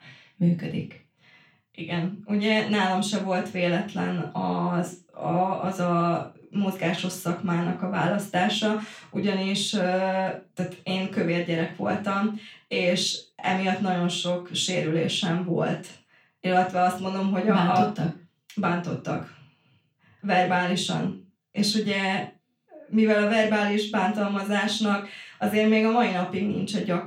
működik. Igen. Ugye nálam se volt véletlen az a, az a mozgásos szakmának a választása, ugyanis tehát én kövér gyerek voltam, és emiatt nagyon sok sérülésem volt. Illetve azt mondom, hogy. A, bántottak. A, bántottak verbálisan. És ugye mivel a verbális bántalmazásnak azért még a mai napig nincs egy